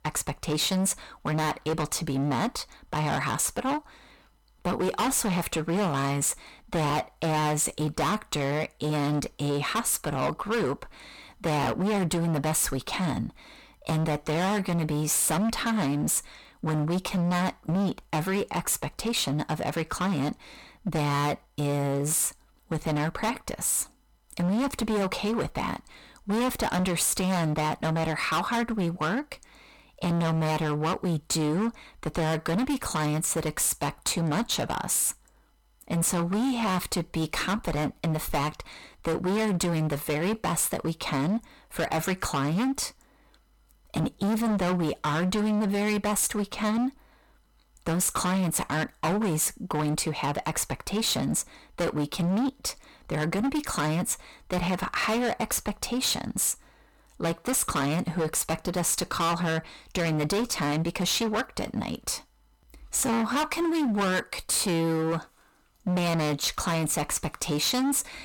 expectations were not able to be met by our hospital. But we also have to realize that as a doctor and a hospital group, that we are doing the best we can, and that there are going to be some times when we cannot meet every expectation of every client that is within our practice. And we have to be okay with that. We have to understand that no matter how hard we work, and no matter what we do that there are going to be clients that expect too much of us and so we have to be confident in the fact that we are doing the very best that we can for every client and even though we are doing the very best we can those clients aren't always going to have expectations that we can meet there are going to be clients that have higher expectations like this client who expected us to call her during the daytime because she worked at night. So, how can we work to manage clients' expectations